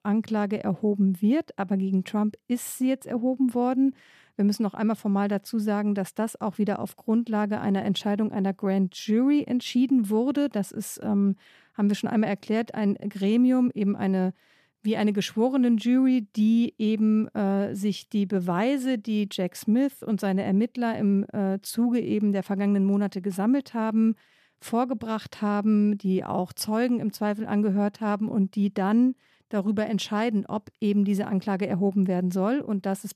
Anklage erhoben wird. aber gegen Trump ist sie jetzt erhoben worden. Wir müssen noch einmal formal dazu sagen, dass das auch wieder auf Grundlage einer Entscheidung einer Grand Jury entschieden wurde. Das ist ähm, haben wir schon einmal erklärt ein Gremium, eben eine, wie eine geschworenen Jury, die eben äh, sich die Beweise, die Jack Smith und seine Ermittler im äh, Zuge eben der vergangenen Monate gesammelt haben vorgebracht haben, die auch Zeugen im Zweifel angehört haben und die dann darüber entscheiden, ob eben diese Anklage erhoben werden soll. Und das ist